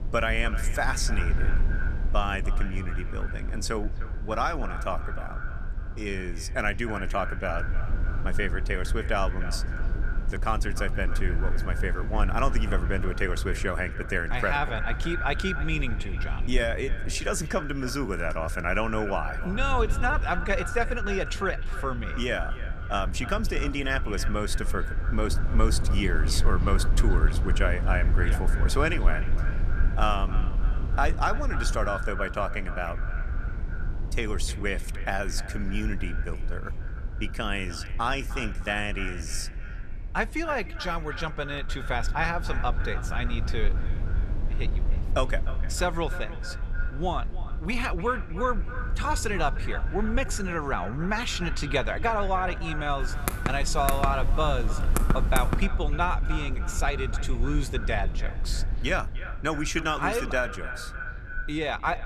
But I am fascinated by the community building, and so what I want to talk about is, and I do want to talk about my favorite Taylor Swift albums. The concerts I've been to, what was my favorite one? I don't think you've ever been to a Taylor Swift show, Hank, but they're incredible. I haven't. I keep. I keep meaning to, John. Yeah, it, she doesn't come to Missoula that often. I don't know why. No, it's not. I've got, it's definitely a trip for me. Yeah, um, she comes to Indianapolis most of her most most years or most tours, which I, I am grateful yeah. for. So anyway, um, I I wanted to start off though by talking about Taylor Swift as community builder because I think that is. I feel like John, we're jumping in it too fast. I have some updates I need to hit you with. Okay. Several things. One, we have we're we're tossing it up here. We're mixing it around. We're mashing it together. I got a lot of emails and I saw a lot of buzz about people not being excited to lose the dad jokes. Yeah. No, we should not lose I'm, the dad jokes. Yeah. I,